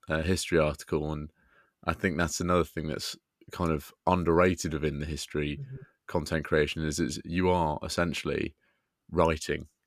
a history article, and i think that's another thing that's kind of underrated within the history mm-hmm. content creation is, is you are essentially writing.